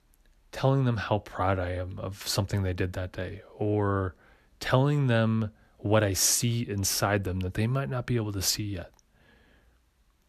Telling them how proud I am of something they did that day, or telling them what I see inside them that they might not be able to see yet.